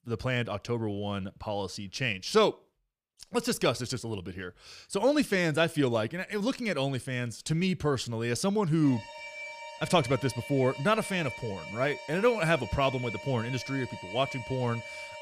the planned October 1 policy change." So, let's discuss this just a little bit here. So, OnlyFans, I feel like and looking at OnlyFans to me personally as someone who I've talked about this before. Not a fan of porn, right? And I don't have a problem with the porn industry or people watching porn.